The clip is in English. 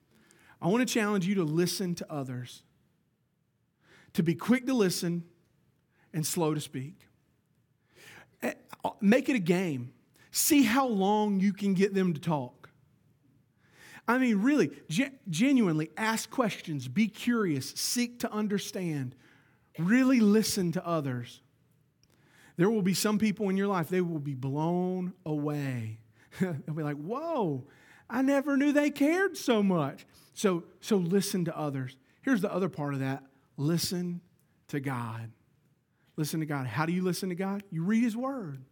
I want to challenge you to listen to others, to be quick to listen and slow to speak. Make it a game. See how long you can get them to talk. I mean, really, ge- genuinely ask questions, be curious, seek to understand, really listen to others. There will be some people in your life, they will be blown away. They'll be like, whoa, I never knew they cared so much. So, so listen to others. Here's the other part of that listen to God. Listen to God. How do you listen to God? You read His Word.